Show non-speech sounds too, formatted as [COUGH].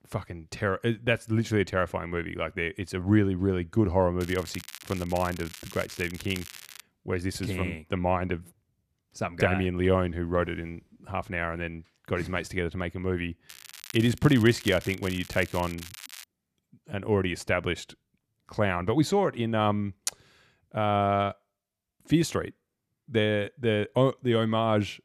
Fucking terror! That's literally a terrifying movie. Like, it's a really, really good horror movie. Obviously, from the mind of the great Stephen King. Whereas this King. is from the mind of some Damien Leone, who wrote it in half an hour and then got his [LAUGHS] mates together to make a movie. It is pretty risky, I think, when you take on an already established clown. But we saw it in um, uh, Fear Street. The the the homage